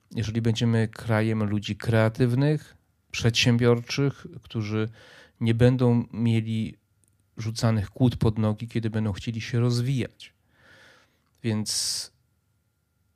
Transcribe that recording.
Jeżeli będziemy krajem ludzi kreatywnych, przedsiębiorczych, którzy nie będą mieli rzucanych kłód pod nogi, kiedy będą chcieli się rozwijać. Więc